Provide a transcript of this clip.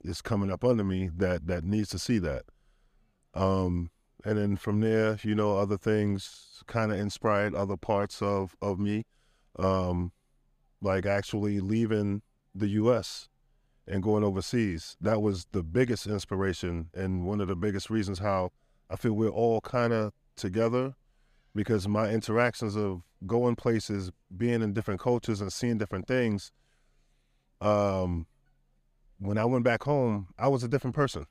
is coming up under me that that needs to see that. Um, and then from there, you know, other things kind of inspired other parts of of me, um, like actually leaving the U.S. and going overseas. That was the biggest inspiration and one of the biggest reasons how I feel we're all kind of together. Because my interactions of going places, being in different cultures, and seeing different things, um, when I went back home, I was a different person.